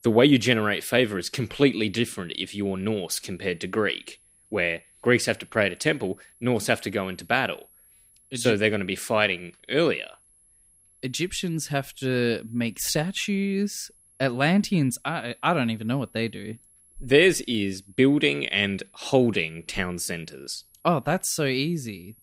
the way you generate favor is completely different if you're Norse compared to Greek, where Greeks have to pray at a temple, Norse have to go into battle. Egy- so they're going to be fighting earlier. Egyptians have to make statues. Atlanteans, I, I don't even know what they do. Theirs is building and holding town centers. Oh, that's so easy.